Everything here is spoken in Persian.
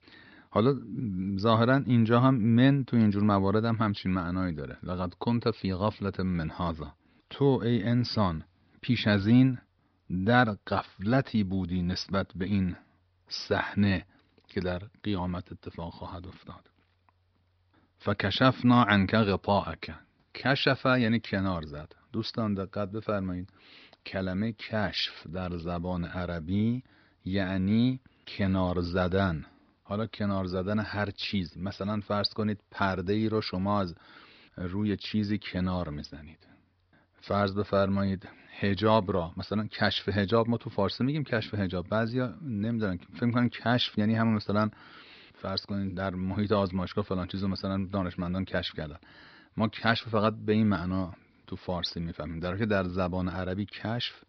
حالا ظاهرا اینجا هم من تو اینجور موارد هم همچین معنایی داره لقد کنت فی غفلت من هذا تو ای انسان پیش از این در غفلتی بودی نسبت به این صحنه که در قیامت اتفاق خواهد افتاد فکشفنا عنک غطاءک کشف یعنی کنار زد دوستان دقت بفرمایید کلمه کشف در زبان عربی یعنی کنار زدن حالا کنار زدن هر چیز مثلا فرض کنید پرده ای رو شما از روی چیزی کنار میزنید فرض بفرمایید هجاب را مثلا کشف هجاب ما تو فارسی میگیم کشف هجاب بعضی ها نمیدارن فکر کنید کشف یعنی همون مثلا فرض کنید در محیط آزمایشگاه فلان چیز رو مثلا دانشمندان کشف کردن ما کشف فقط به این معنا تو فارسی میفهمیم در که در زبان عربی کشف